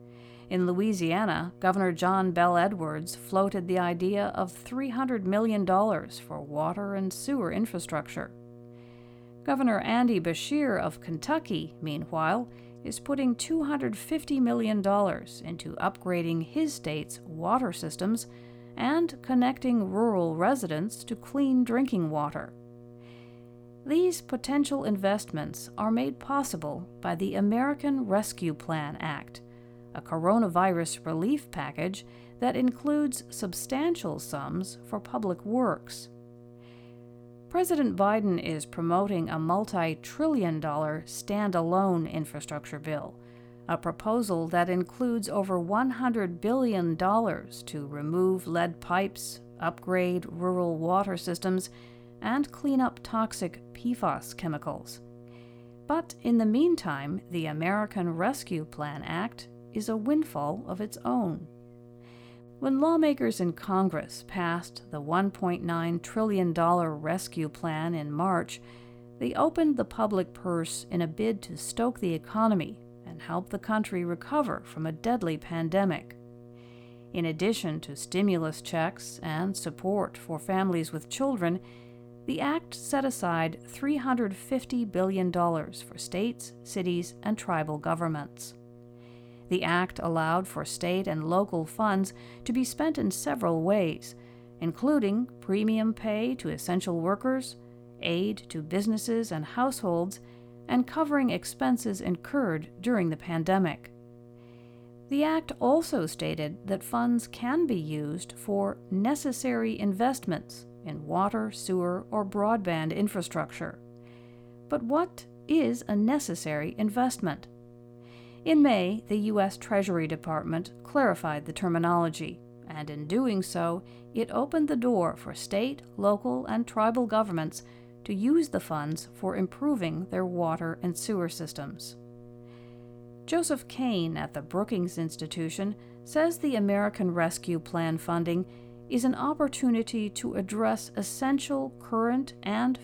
In Louisiana, Governor John Bell Edwards floated the idea of $300 million for water and sewer infrastructure. Governor Andy Bashir of Kentucky, meanwhile, is putting $250 million into upgrading his state's water systems and connecting rural residents to clean drinking water. These potential investments are made possible by the American Rescue Plan Act, a coronavirus relief package that includes substantial sums for public works. President Biden is promoting a multi trillion dollar standalone infrastructure bill, a proposal that includes over $100 billion to remove lead pipes, upgrade rural water systems, and clean up toxic PFAS chemicals. But in the meantime, the American Rescue Plan Act is a windfall of its own. When lawmakers in Congress passed the $1.9 trillion rescue plan in March, they opened the public purse in a bid to stoke the economy and help the country recover from a deadly pandemic. In addition to stimulus checks and support for families with children, the act set aside $350 billion for states, cities, and tribal governments. The Act allowed for state and local funds to be spent in several ways, including premium pay to essential workers, aid to businesses and households, and covering expenses incurred during the pandemic. The Act also stated that funds can be used for necessary investments in water, sewer, or broadband infrastructure. But what is a necessary investment? In May, the U.S. Treasury Department clarified the terminology, and in doing so, it opened the door for state, local, and tribal governments to use the funds for improving their water and sewer systems. Joseph Kane at the Brookings Institution says the American Rescue Plan funding is an opportunity to address essential current and